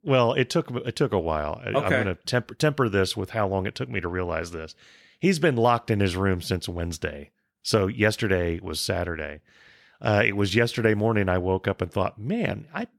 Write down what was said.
Well, it took it took a while. Okay. I'm going to temper temper this with how long it took me to realize this. He's been locked in his room since Wednesday. So yesterday was Saturday. Uh, it was yesterday morning I woke up and thought, "Man, I